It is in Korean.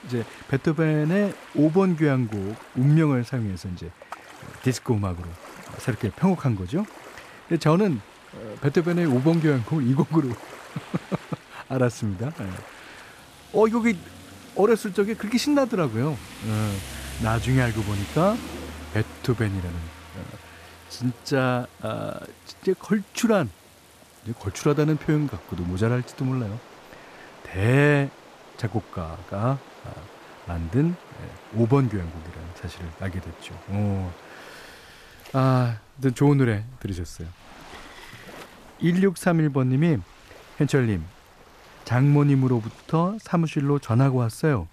베토벤의 5번 교향곡 운명을 사용해서 이제 디스크 음악으로 새롭게 편곡한 거죠 근데 저는 베토벤의 5번 교향곡을이 곡으로 알았습니다 어, 이거, 어렸을 적에 그렇게 신나더라고요. 어, 나중에 알고 보니까, 베토벤이라는, 어, 진짜, 아, 진짜 걸출한, 이제 걸출하다는 표현 갖고도 모자랄지도 몰라요. 대작곡가가 아, 만든 에, 5번 교향곡이라는 사실을 알게 됐죠. 오. 아, 좋은 노래 들으셨어요. 1631번님이, 현철님, 장모님으로부터 사무실로 전하고 왔어요.